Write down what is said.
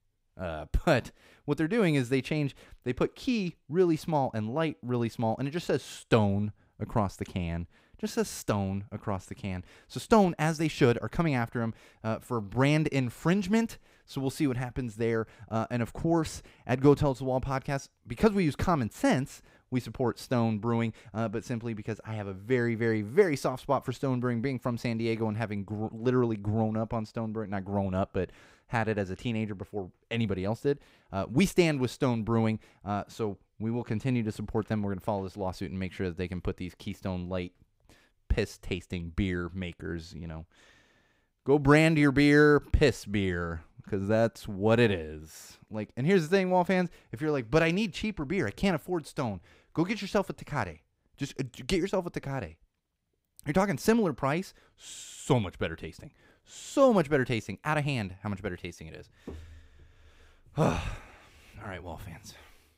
Uh, but what they're doing is they change, they put key really small and light really small, and it just says stone. Across the can, just a stone across the can. So Stone, as they should, are coming after him uh, for brand infringement. So we'll see what happens there. Uh, and of course, at Go Tell Us the Wall podcast, because we use common sense, we support Stone Brewing, uh, but simply because I have a very, very, very soft spot for Stone Brewing, being from San Diego and having gr- literally grown up on Stone Brewing—not grown up, but had it as a teenager before anybody else did. Uh, we stand with Stone Brewing. Uh, so. We will continue to support them. We're going to follow this lawsuit and make sure that they can put these Keystone Light piss-tasting beer makers, you know, go brand your beer piss beer because that's what it is. Like, and here's the thing, Wall fans: if you're like, "But I need cheaper beer. I can't afford Stone. Go get yourself a Tecate. Just uh, get yourself a Tecate. You're talking similar price, so much better tasting, so much better tasting. Out of hand, how much better tasting it is. All right, Wall fans